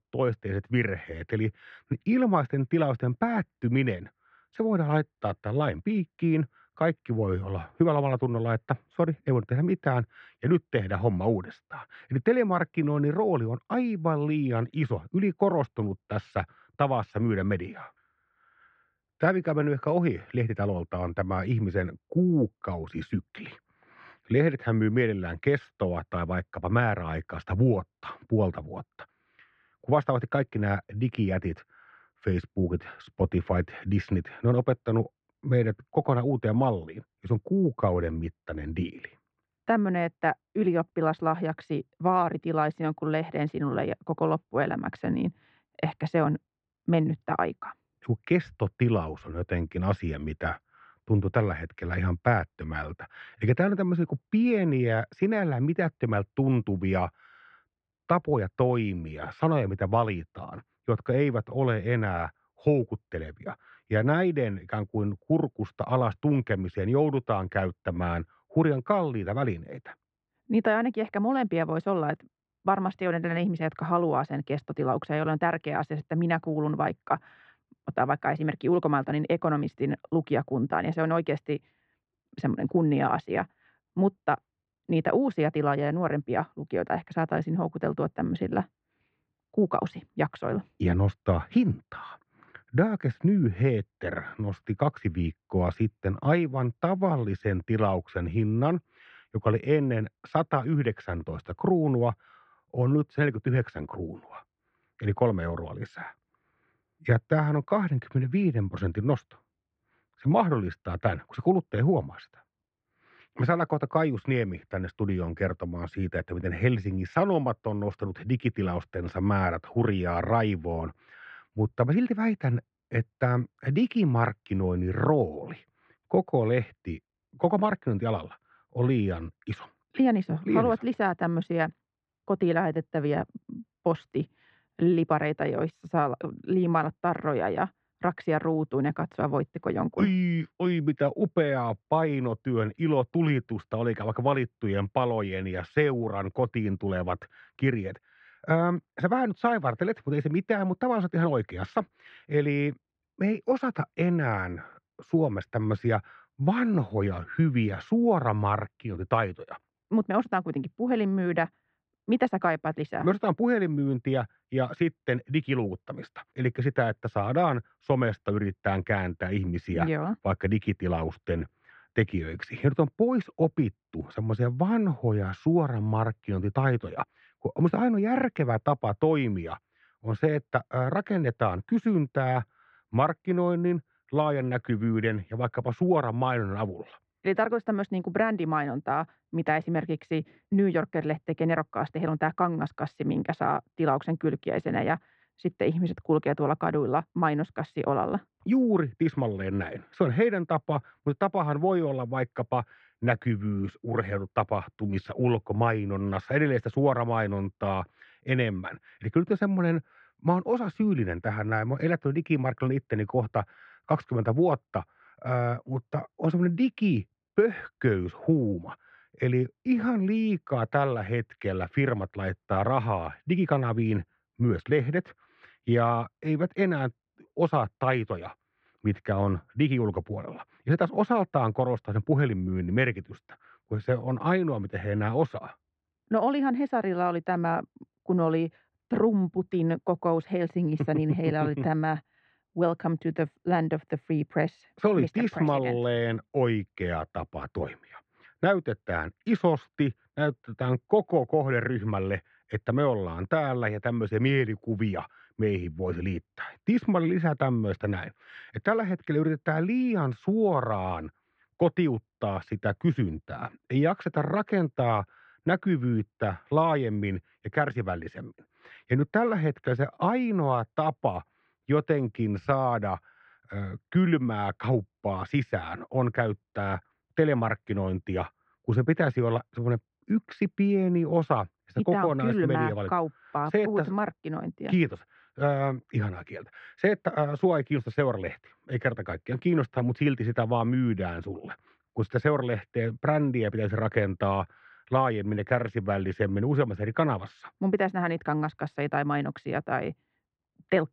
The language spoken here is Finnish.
toisteiset virheet. Eli ilmaisten tilausten päättyminen, se voidaan laittaa tämän lain piikkiin. Kaikki voi olla hyvällä omalla tunnolla, että sori, ei voi tehdä mitään ja nyt tehdä homma uudestaan. Eli telemarkkinoinnin rooli on aivan liian iso, ylikorostunut tässä tavassa myydä mediaa. Tämä, mikä mennyt ehkä ohi lehtitalolta, on tämä ihmisen kuukausisykli hän myy mielellään kestoa tai vaikkapa määräaikaista vuotta, puolta vuotta. Kun vastaavasti kaikki nämä digijätit, Facebookit, Spotifyt, Disneyt, ne on opettanut meidät kokonaan uuteen malliin. se on kuukauden mittainen diili. Tämmöinen, että ylioppilaslahjaksi vaaritilaisi jonkun lehden sinulle koko loppuelämäksi, niin ehkä se on mennyttä aikaa. Kestotilaus on jotenkin asia, mitä tuntuu tällä hetkellä ihan päättömältä. Eli täällä on tämmöisiä kuin pieniä, sinällään mitättömältä tuntuvia tapoja toimia, sanoja, mitä valitaan, jotka eivät ole enää houkuttelevia. Ja näiden ikään kuin kurkusta alas tunkemiseen joudutaan käyttämään hurjan kalliita välineitä. Niin tai ainakin ehkä molempia voisi olla, että varmasti on edelleen ihmisiä, jotka haluaa sen kestotilauksen, jolloin on tärkeä asia, että minä kuulun vaikka ottaa vaikka esimerkiksi ulkomailta, niin ekonomistin lukijakuntaan. Ja se on oikeasti semmoinen kunnia Mutta niitä uusia tilaajia ja nuorempia lukijoita ehkä saataisiin houkuteltua tämmöisillä kuukausijaksoilla. Ja nostaa hintaa. Dages Nyheter nosti kaksi viikkoa sitten aivan tavallisen tilauksen hinnan, joka oli ennen 119 kruunua, on nyt 49 kruunua. Eli kolme euroa lisää. Ja tämähän on 25 prosentin nosto. Se mahdollistaa tämän, kun se kuluttaja huomaa sitä. Me saadaan kohta Kaius Niemi tänne studioon kertomaan siitä, että miten Helsingin Sanomat on nostanut digitilaustensa määrät hurjaa raivoon. Mutta mä silti väitän, että digimarkkinoinnin rooli koko lehti, koko markkinointialalla on liian iso. Liian iso. Liian Haluat iso. lisää tämmöisiä kotilähetettäviä lähetettäviä posti lipareita, joissa saa liimailla tarroja ja raksia ruutuun ja katsoa, voitteko jonkun. Oi, oi mitä upeaa painotyön ilotulitusta oli, vaikka valittujen palojen ja seuran kotiin tulevat kirjeet. Öö, sä vähän nyt saivartelet, mutta ei se mitään, mutta tämä on ihan oikeassa. Eli me ei osata enää Suomessa tämmöisiä vanhoja, hyviä, suoramarkkinointitaitoja. Mutta me osataan kuitenkin puhelin myydä. Mitä sä kaipaat lisää? Me puhelimyyntiä puhelinmyyntiä ja sitten digiluuttamista. Eli sitä, että saadaan somesta yrittää kääntää ihmisiä Joo. vaikka digitilausten tekijöiksi. Ja nyt on pois opittu semmoisia vanhoja suoran markkinointitaitoja. On ainoa järkevä tapa toimia on se, että rakennetaan kysyntää markkinoinnin, laajan näkyvyyden ja vaikkapa suoran mainon avulla. Eli tarkoittaa myös niin kuin brändimainontaa, mitä esimerkiksi New yorker tekee nerokkaasti. Heillä on tämä kangaskassi, minkä saa tilauksen kylkiäisenä ja sitten ihmiset kulkevat tuolla kaduilla mainoskassiolalla. Juuri tismalleen näin. Se on heidän tapa, mutta tapahan voi olla vaikkapa näkyvyys urheilutapahtumissa, ulkomainonnassa, edelleen sitä suoramainontaa enemmän. Eli kyllä Mä oon syylinen tähän näin. Mä oon elänyt itteni kohta 20 vuotta, äh, mutta on semmoinen digipöhköyshuuma. Eli ihan liikaa tällä hetkellä firmat laittaa rahaa digikanaviin, myös lehdet, ja eivät enää osaa taitoja, mitkä on digiulkopuolella. Ja se taas osaltaan korostaa sen puhelinmyynnin merkitystä, kun se on ainoa, mitä he enää osaa. No olihan Hesarilla oli tämä, kun oli... Trumputin kokous Helsingissä, niin heillä oli tämä Welcome to the Land of the Free Press. Se oli Mr. Tismalleen oikea tapa toimia. Näytetään isosti, näytetään koko kohderyhmälle, että me ollaan täällä ja tämmöisiä mielikuvia meihin voisi liittää. Tismalle lisää tämmöistä näin. Et tällä hetkellä yritetään liian suoraan kotiuttaa sitä kysyntää. Ei jakseta rakentaa näkyvyyttä laajemmin ja kärsivällisemmin. Ja nyt tällä hetkellä se ainoa tapa jotenkin saada äh, kylmää kauppaa sisään on käyttää telemarkkinointia, kun se pitäisi olla semmoinen yksi pieni osa sitä Mitä kokonais on kauppaa. Se, että, markkinointia. Kiitos. Äh, ihanaa kieltä. Se, että äh, sua ei kiinnosta seuralehti, ei kerta kaikkiaan kiinnostaa, mutta silti sitä vaan myydään sulle. Kun sitä seuralehtien brändiä pitäisi rakentaa laajemmin ja kärsivällisemmin useammassa eri kanavassa. Mun pitäisi nähdä niitä kangaskassa tai mainoksia tai